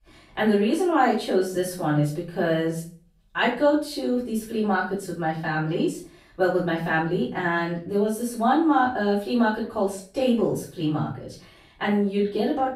and the reason why I chose this one is because I'd go to these flea markets with my families. Well, with my family, and there was this one mar- uh, flea market called Stables Flea Market. And you'd get about